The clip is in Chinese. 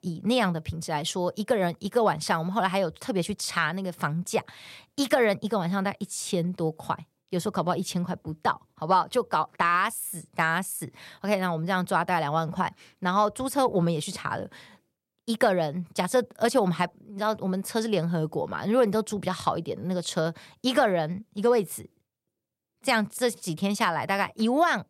以那样的品质来说，一个人一个晚上，我们后来还有特别去查那个房价，一个人一个晚上大概一千多块，有时候搞不好一千块不到，好不好？就搞打死打死，OK。那我们这样抓大概两万块，然后租车我们也去查了，一个人假设，而且我们还你知道我们车是联合国嘛，如果你都租比较好一点的那个车，一个人一个位置。这样这几天下来大概一